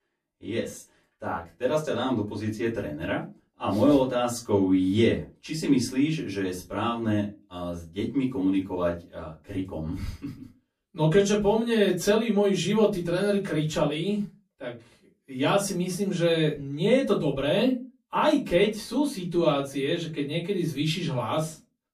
Yes. Tak, teraz ťa dám do pozície trénera a mojou otázkou je, či si myslíš, že je správne s deťmi komunikovať krikom? No keďže po mne celý môj život tí tréneri kričali, tak ja si myslím, že nie je to dobré, aj keď sú situácie, že keď niekedy zvýšiš hlas,